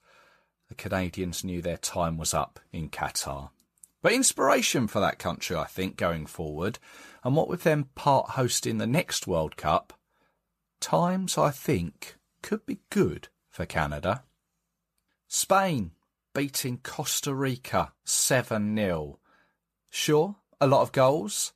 the Canadians knew their time was up in Qatar. But inspiration for that country, I think, going forward. And what with them part hosting the next World Cup, times, I think, could be good for Canada. Spain beating Costa Rica 7-0. Sure, a lot of goals